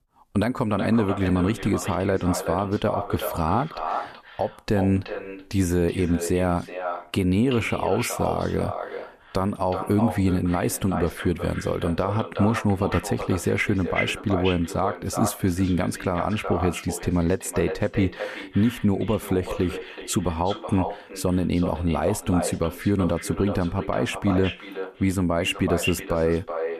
Und dann kommt am Ende wirklich immer ein richtiges Highlight, und zwar wird er auch gefragt, ob denn diese eben sehr generische Aussage dann auch irgendwie in Leistung überführt werden sollte und da hat Murschenhofer tatsächlich sehr schöne Beispiele, wo er eben sagt, es ist für sie ein ganz klarer Anspruch jetzt dieses Thema Let's Stay Happy nicht nur oberflächlich zu behaupten, sondern eben auch in Leistung zu überführen und dazu bringt er ein paar Beispiele, wie zum Beispiel, dass es bei